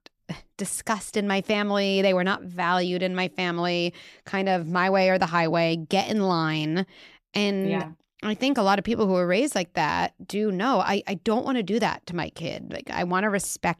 Discussed in my family. They were not valued in my family, kind of my way or the highway, get in line. And yeah. I think a lot of people who are raised like that do know. I I don't want to do that to my kid. Like I want to